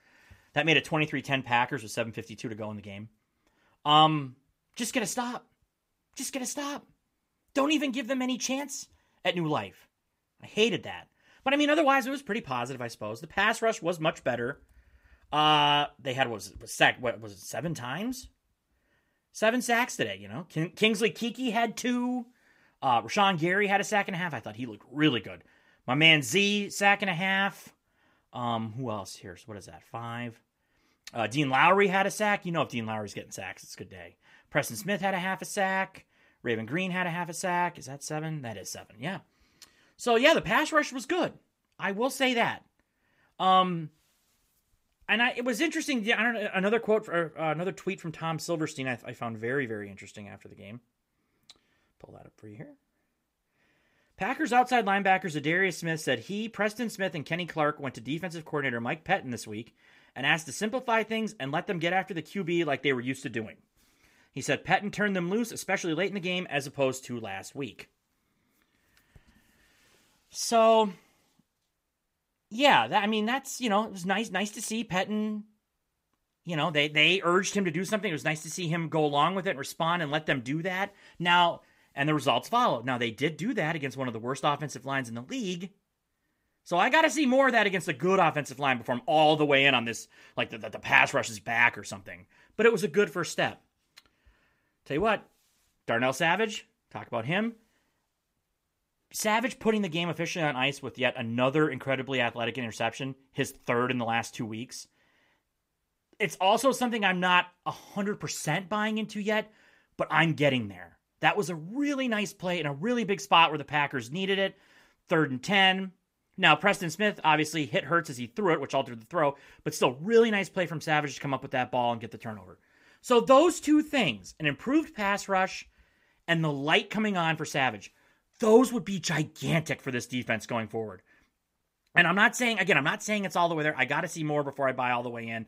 that made it 23-10 packers with 752 to go in the game um just gonna stop just get a stop don't even give them any chance at new life. I hated that. But I mean otherwise it was pretty positive I suppose. The pass rush was much better. Uh they had what was, it, was sack what was it seven times? Seven sacks today, you know. King, Kingsley Kiki had two. Uh Rashawn Gary had a sack and a half. I thought he looked really good. My man Z sack and a half. Um who else here? What is that? Five. Uh Dean Lowry had a sack. You know if Dean Lowry's getting sacks it's a good day. Preston Smith had a half a sack raven green had a half a sack is that seven that is seven yeah so yeah the pass rush was good i will say that um and i it was interesting yeah another quote for, uh, another tweet from tom silverstein I, th- I found very very interesting after the game pull that up for you here packers outside linebackers adarius smith said he preston smith and kenny clark went to defensive coordinator mike Pettin this week and asked to simplify things and let them get after the qb like they were used to doing he said petton turned them loose especially late in the game as opposed to last week so yeah that, i mean that's you know it was nice, nice to see petton you know they, they urged him to do something it was nice to see him go along with it and respond and let them do that now and the results followed now they did do that against one of the worst offensive lines in the league so i got to see more of that against a good offensive line perform all the way in on this like the, the, the pass rush is back or something but it was a good first step Tell you what, Darnell Savage, talk about him. Savage putting the game officially on ice with yet another incredibly athletic interception, his third in the last two weeks. It's also something I'm not 100% buying into yet, but I'm getting there. That was a really nice play in a really big spot where the Packers needed it. Third and 10. Now, Preston Smith obviously hit hurts as he threw it, which altered the throw, but still, really nice play from Savage to come up with that ball and get the turnover. So, those two things, an improved pass rush and the light coming on for Savage, those would be gigantic for this defense going forward. And I'm not saying, again, I'm not saying it's all the way there. I got to see more before I buy all the way in.